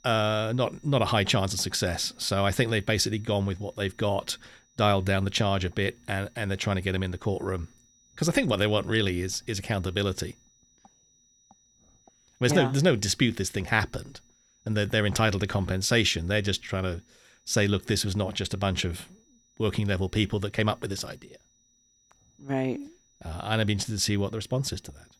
not not a high chance of success. So I think they've basically gone with what they've got, dialed down the charge a bit, and, and they're trying to get them in the courtroom. Because I think what they want really is is accountability. There's yeah. no there's no dispute this thing happened. And that they're, they're entitled to compensation. They're just trying to say, look, this was not just a bunch of working level people that came up with this idea. right. and i'd be interested to see what the response is to that.